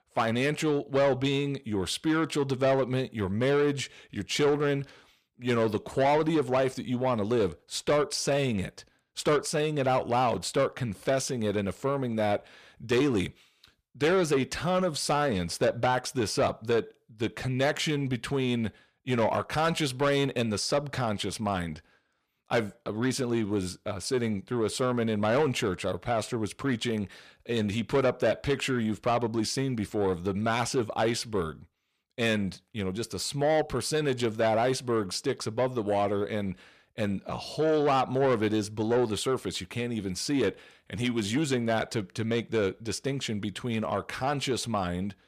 financial well-being your spiritual development your marriage your children you know the quality of life that you want to live start saying it start saying it out loud start confessing it and affirming that daily there is a ton of science that backs this up that the connection between you know our conscious brain and the subconscious mind I recently was uh, sitting through a sermon in my own church our pastor was preaching and he put up that picture you've probably seen before of the massive iceberg and you know just a small percentage of that iceberg sticks above the water and and a whole lot more of it is below the surface you can't even see it and he was using that to to make the distinction between our conscious mind